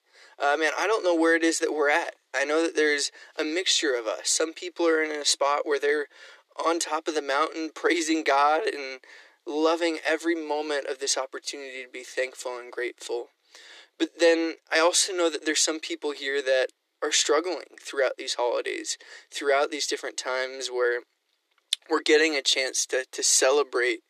uh man, I don't know where it is that we're at. I know that there's a mixture of us, some people are in a spot where they're on top of the mountain praising God and loving every moment of this opportunity to be thankful and grateful but then i also know that there's some people here that are struggling throughout these holidays throughout these different times where we're getting a chance to, to celebrate